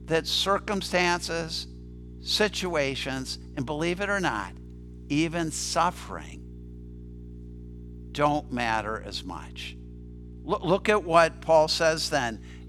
that circumstances, situations, and believe it or not, even suffering don't matter as much. Look at what Paul says then